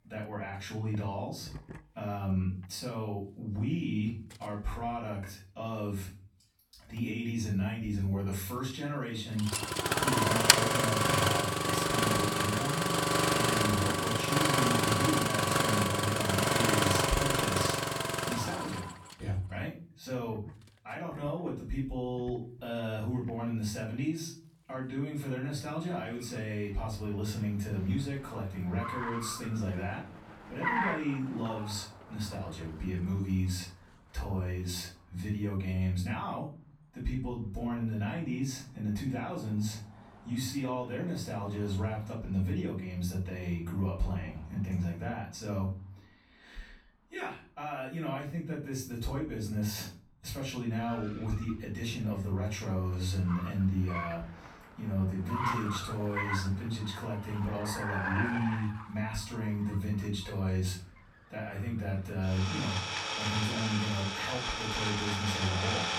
that were actually dolls. Um, so we are product of the '80s and '90s, and we're the first generation who is now old enough to have expendable income, and what we're choosing to do with that expendable income is purchase nostalgia. Yeah. Right. So I don't know what the people uh, who were born in the 70s are doing for their nostalgia. I would say possibly listening to music, collecting records, things like that. But everybody loves nostalgia, be it movies, toys, video games. Now, the people born in the 90s and the 2000s, you see all their nostalgia is wrapped up in the video games that they grew up playing and things like that. So. Yeah, uh, you know, I think that this, the toy business, especially now with the addition of the retros and, and the, uh, you know, the vintage toys and vintage collecting, but also like remastering the vintage toys, that I think that, uh, you know, I think it's only going to help the toy business as a whole